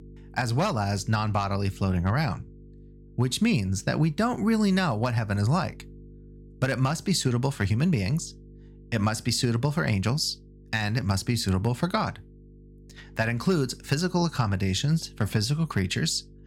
as well as non-bodily floating around. Which means that we don't really know what heaven is like. But it must be suitable for human beings, it must be suitable for angels, and it must be suitable for God. That includes physical accommodations for physical creatures,